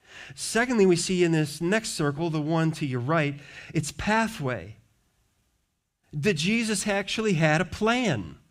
Secondly we see in this next circle the one to your right its pathway that Jesus actually had a plan